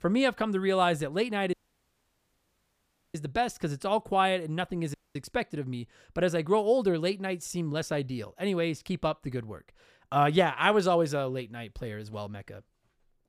For me, I've come to realize that late night is the best because it's all quiet and nothing is expected of me. But as I grow older, late nights seem less ideal. Anyways, keep up the good work. uh Yeah, I was always a late night player as well, Mecha.